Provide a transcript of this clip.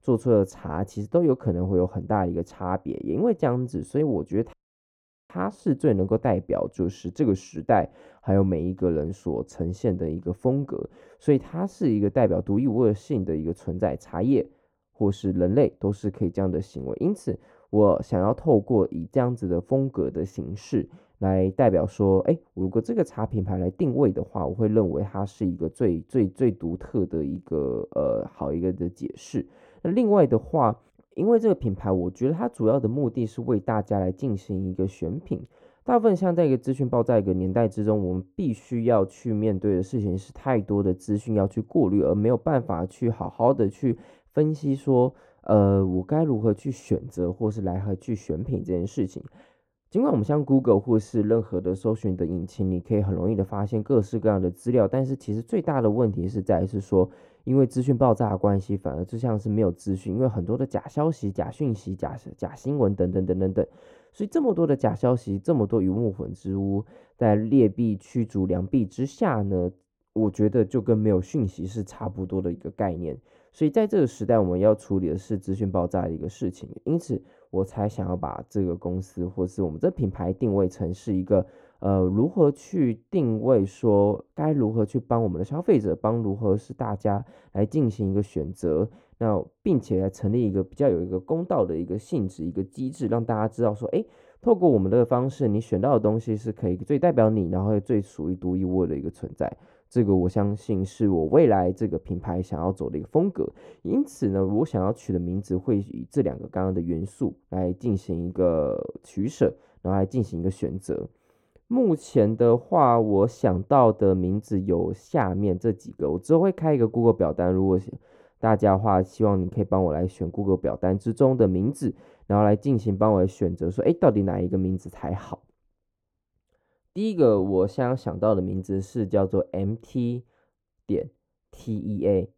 做出的茶，其实都有可能会有很大的一个差别。也因为这样子，所以我觉得它是最能够代表就是这个时代，还有每一个人所呈现的一个风格。所以它是一个代表独一无二性的一个存在茶，茶叶。或是人类都是可以这样的行为，因此我想要透过以这样子的风格的形式来代表说，哎、欸，如果这个茶品牌来定位的话，我会认为它是一个最最最独特的一个呃好一个的解释。那另外的话，因为这个品牌，我觉得它主要的目的是为大家来进行一个选品。大部分像在一个资讯报在一个年代之中，我们必须要去面对的事情是太多的资讯要去过滤，而没有办法去好好的去分析说，呃，我该如何去选择，或是来和去选品这件事情。尽管我们像 Google 或是任何的搜寻的引擎，你可以很容易的发现各式各样的资料，但是其实最大的问题是在于是说，因为资讯爆炸的关系，反而就像是没有资讯，因为很多的假消息、假讯息、假假新闻等等等等等，所以这么多的假消息，这么多鱼目混珠，在劣币驱逐良币之下呢，我觉得就跟没有讯息是差不多的一个概念。所以在这个时代，我们要处理的是资讯爆炸的一个事情，因此。我才想要把这个公司，或是我们这品牌定位成是一个，呃，如何去定位说，该如何去帮我们的消费者，帮如何是大家来进行一个选择，那并且来成立一个比较有一个公道的一个性质，一个机制，让大家知道说，哎，透过我们的方式，你选到的东西是可以最代表你，然后最属于独一无二的一个存在。这个我相信是我未来这个品牌想要走的一个风格。因此呢，我想要取的名字会以这两个刚刚的元素。来进行一个取舍，然后来进行一个选择。目前的话，我想到的名字有下面这几个，我之后会开一个 Google 表单，如果大家的话，希望你可以帮我来选 Google 表单之中的名字，然后来进行帮我来选择说，说哎，到底哪一个名字才好？第一个我先想,想到的名字是叫做 M T 点 T E A，